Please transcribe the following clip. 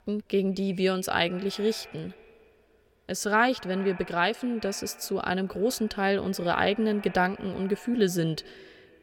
gegen die wir uns eigentlich richten. Es reicht, wenn wir begreifen, dass es zu einem großen Teil unsere eigenen Gedanken und Gefühle sind,